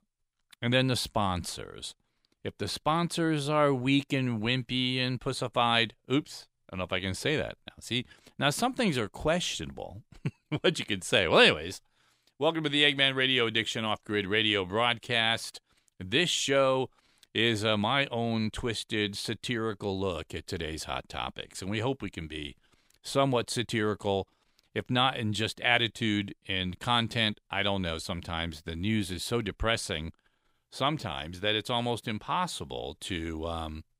and then the sponsors. If the sponsors are weak and wimpy and pussified, oops. I don't know if I can say that now. See, now some things are questionable. what you can say. Well, anyways, welcome to the Eggman Radio Addiction Off Grid Radio Broadcast. This show is uh, my own twisted satirical look at today's hot topics, and we hope we can be somewhat satirical, if not in just attitude and content. I don't know. Sometimes the news is so depressing, sometimes that it's almost impossible to um,